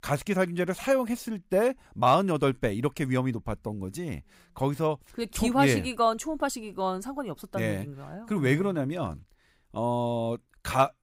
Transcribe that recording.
가습기 살균제를 사용했을 때, 48배, 이렇게 위험이 높았던 거지, 거기서. 총, 기화식이건 초음파식이건 예. 상관이 없었다는 네. 얘기인가요? 그럼 왜 그러냐면, 어, 가